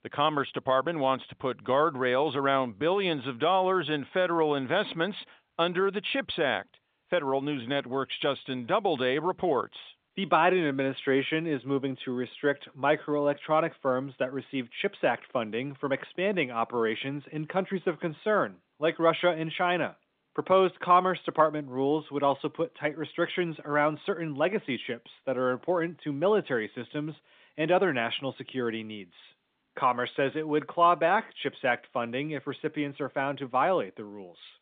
The Commerce Department wants to put guardrails around billions of dollars in federal investments under the CHIPS Act. Federal News Network's Justin Doubleday reports. The Biden administration is moving to restrict microelectronic firms that receive CHIPS Act funding from expanding operations in countries of concern, like Russia and China. Proposed Commerce Department rules would also put tight restrictions around certain legacy chips that are important to military systems and other national security needs. Commerce says it would claw back CHIPS Act funding if recipients are found to violate the rules.